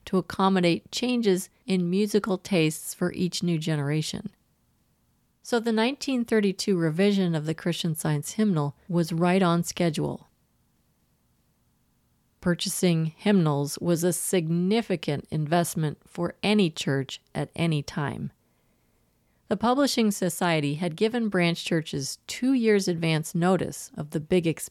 to accommodate changes in musical tastes for each new generation. So the 1932 revision of the Christian Science hymnal was right on schedule. Purchasing hymnals was a significant investment for any church at any time the publishing society had given branch churches two years advance notice of the big